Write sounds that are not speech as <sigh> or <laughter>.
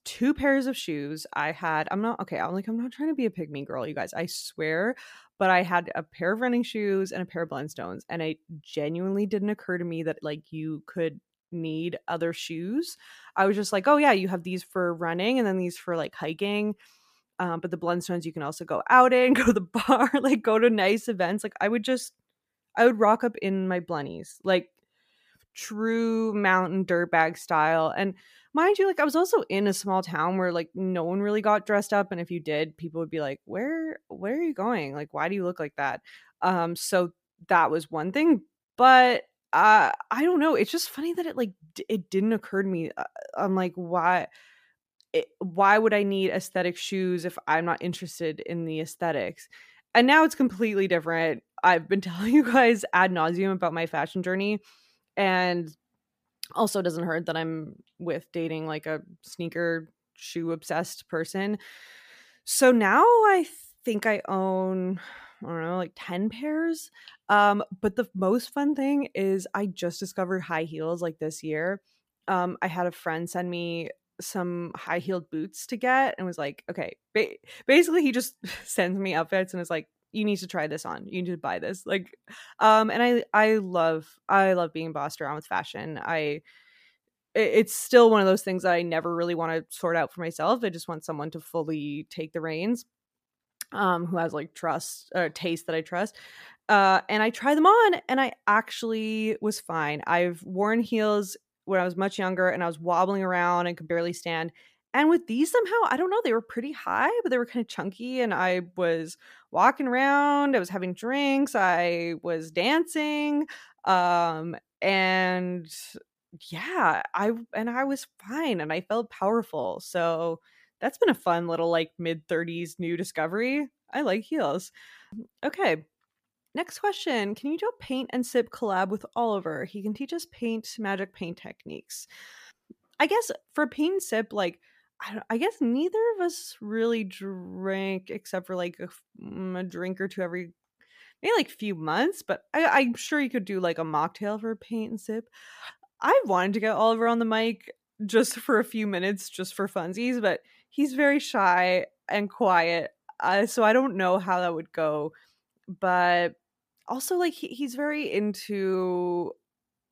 two pairs of shoes. I had, I'm not, okay, I'm like, I'm not trying to be a pygmy girl, you guys, I swear, but I had a pair of running shoes and a pair of Blundstones. And it genuinely didn't occur to me that, like, you could need other shoes. I was just like, oh, yeah, you have these for running and then these for, like, hiking. Um, but the Blundstones, you can also go out in, go to the bar, like, go to nice events. Like, I would just, I would rock up in my Blunnie's, Like, true mountain dirtbag style and mind you like i was also in a small town where like no one really got dressed up and if you did people would be like where where are you going like why do you look like that um so that was one thing but uh i don't know it's just funny that it like d- it didn't occur to me i'm like why it, why would i need aesthetic shoes if i'm not interested in the aesthetics and now it's completely different i've been telling you guys ad nauseum about my fashion journey and also doesn't hurt that I'm with dating like a sneaker shoe obsessed person. So now I think I own I don't know like ten pairs um but the most fun thing is I just discovered high heels like this year. um I had a friend send me some high heeled boots to get and was like, okay, ba- basically he just <laughs> sends me outfits, and it's like, you need to try this on you need to buy this like um and i i love i love being bossed around with fashion i it's still one of those things that i never really want to sort out for myself i just want someone to fully take the reins um who has like trust or a taste that i trust uh and i try them on and i actually was fine i've worn heels when i was much younger and i was wobbling around and could barely stand and with these, somehow I don't know, they were pretty high, but they were kind of chunky. And I was walking around, I was having drinks, I was dancing, um, and yeah, I and I was fine, and I felt powerful. So that's been a fun little like mid thirties new discovery. I like heels. Okay, next question: Can you do a paint and sip collab with Oliver? He can teach us paint magic paint techniques. I guess for paint sip, like. I guess neither of us really drank except for like a, a drink or two every, maybe like few months, but I, I'm sure you could do like a mocktail for a paint and sip. I wanted to get Oliver on the mic just for a few minutes, just for funsies, but he's very shy and quiet. Uh, so I don't know how that would go. But also, like, he, he's very into